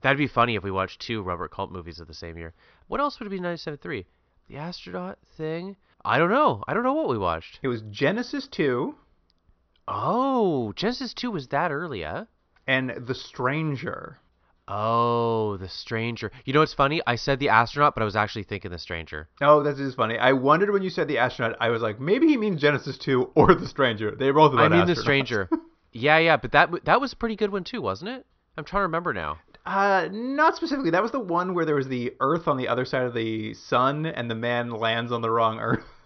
that'd be funny if we watched two Robert Cult movies of the same year. What else would it be? 1973, the astronaut thing. I don't know. I don't know what we watched. It was Genesis Two. Oh, Genesis Two was that earlier. Eh? And the Stranger. Oh, The Stranger. You know what's funny? I said The Astronaut, but I was actually thinking The Stranger. Oh, that's just funny. I wondered when you said The Astronaut, I was like, maybe he means Genesis 2 or The Stranger. They're both are the I mean astronauts. The Stranger. yeah, yeah, but that that was a pretty good one too, wasn't it? I'm trying to remember now. Uh, not specifically. That was the one where there was the Earth on the other side of the sun and the man lands on the wrong earth.